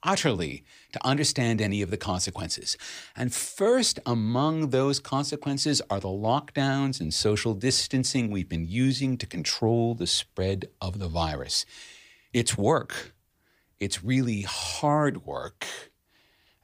utterly to understand any of the consequences. And first among those consequences are the lockdowns and social distancing we've been using to control the spread of the virus. It's work, it's really hard work.